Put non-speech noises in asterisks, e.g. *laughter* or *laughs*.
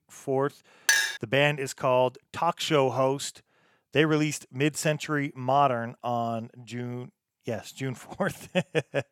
4th the band is called talk show host they released Mid Century Modern on June, yes, June fourth. *laughs* uh,